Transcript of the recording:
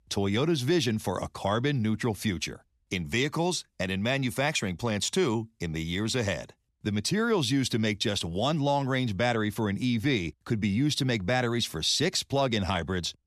Toyota's vision for a carbon neutral future. In vehicles and in manufacturing plants, too, in the years ahead. The materials used to make just one long range battery for an EV could be used to make batteries for six plug in hybrids